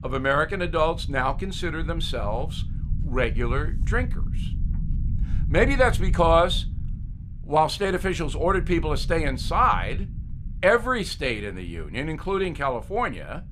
of American adults now consider themselves regular drinkers. Maybe that's because while state officials ordered people to stay inside, every state in the union, including California,